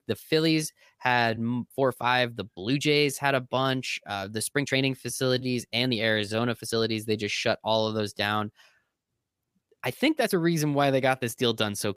the Phillies had four or five, the Blue Jays had a bunch, uh, the spring training facilities and the Arizona facilities, they just shut all of those down i think that's a reason why they got this deal done so